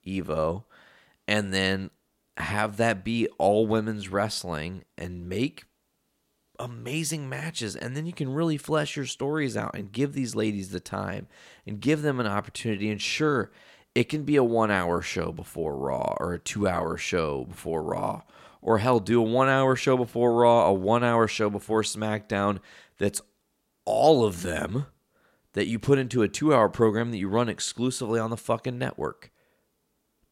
evo and then have that be all women's wrestling and make Amazing matches, and then you can really flesh your stories out and give these ladies the time and give them an opportunity. And sure, it can be a one hour show before Raw or a two hour show before Raw, or hell, do a one hour show before Raw, a one hour show before SmackDown. That's all of them that you put into a two hour program that you run exclusively on the fucking network.